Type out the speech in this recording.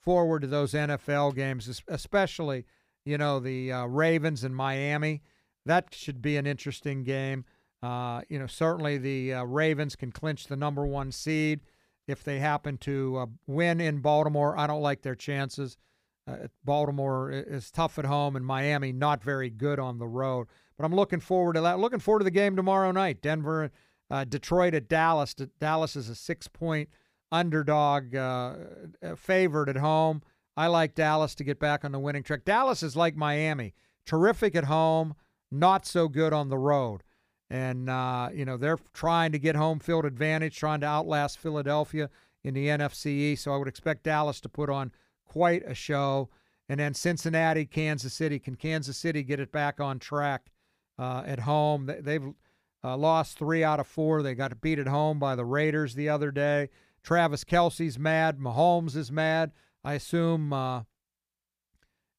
forward to those nfl games, especially, you know, the uh, ravens and miami. that should be an interesting game. Uh, you know, certainly the uh, ravens can clinch the number one seed. if they happen to uh, win in baltimore, i don't like their chances. Uh, baltimore is tough at home and miami not very good on the road but i'm looking forward to that looking forward to the game tomorrow night denver uh, detroit at dallas dallas is a six point underdog uh, favored at home i like dallas to get back on the winning track dallas is like miami terrific at home not so good on the road and uh, you know they're trying to get home field advantage trying to outlast philadelphia in the nfc so i would expect dallas to put on Quite a show. And then Cincinnati, Kansas City. Can Kansas City get it back on track uh, at home? They've, they've uh, lost three out of four. They got beat at home by the Raiders the other day. Travis Kelsey's mad. Mahomes is mad. I assume uh,